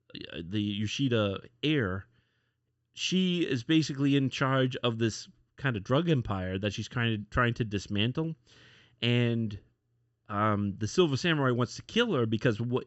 the yoshida heir she is basically in charge of this kind of drug empire that she's kind of trying to dismantle and um, the silver samurai wants to kill her because